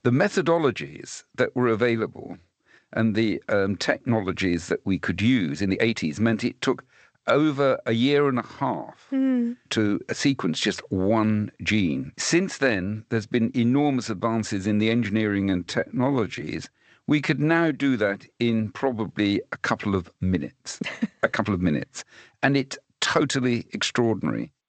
the methodologies that were available, and the um, technologies that we could use in the 80s meant it took over a year and a half mm. to sequence just one gene. Since then, there's been enormous advances in the engineering and technologies. We could now do that in probably a couple of minutes, a couple of minutes. And it's totally extraordinary